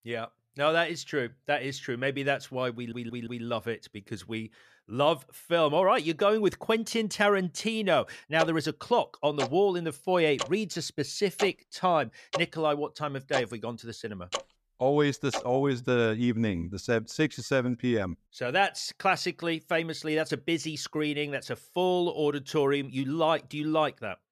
Yeah. No, that is true. That is true. Maybe that's why we love it, because we love film. All right, you're going with Quentin Tarantino. Now there is a clock on the wall in the foyer, reads a specific time. Nikolai, what time of day have we gone to the cinema? Always, this always the evening, the seven, six or seven p.m. So that's classically, famously, that's a busy screening. That's a full auditorium. You like? Do you like that?